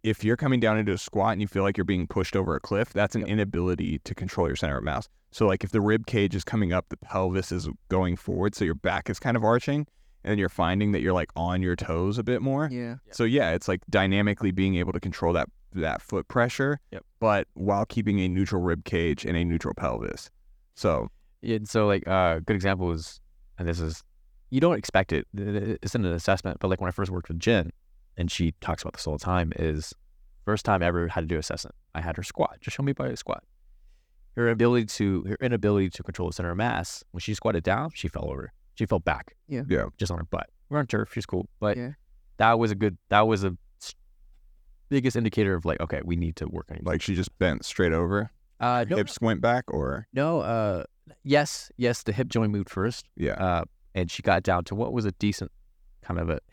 if you're coming down into a squat and you feel like you're being pushed over a cliff that's an yep. inability to control your center of mass so like if the rib cage is coming up the pelvis is going forward so your back is kind of arching and then you're finding that you're like on your toes a bit more yeah so yeah it's like dynamically being able to control that that foot pressure, yep. but while keeping a neutral rib cage and a neutral pelvis. So, yeah, so like a uh, good example is, and this is, you don't expect it, it's in an assessment, but like when I first worked with Jen, and she talks about this all the time, is first time I ever had to do assessment. I had her squat, just show me by a squat. Her ability to, her inability to control the center of mass, when she squatted down, she fell over. She fell back. Yeah. Yeah. Just on her butt. We're on turf. She's cool. But yeah. that was a good, that was a, Biggest indicator of like, okay, we need to work on. Like, position. she just bent straight over. Uh no, Hips went back, or no? Uh, yes, yes, the hip joint moved first. Yeah. Uh, and she got down to what was a decent, kind of a